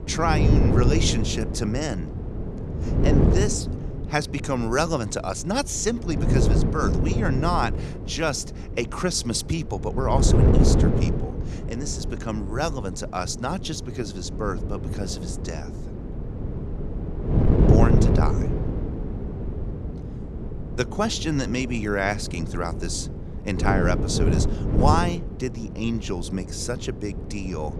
triune relationship to men. And this has become relevant to us, not simply because of his birth. We are not just a Christmas people, but we're also an Easter people. And this has become relevant to us, not just because of his birth, but because of his death. Born to die. The question that maybe you're asking throughout this entire episode is why did the angels make such a big deal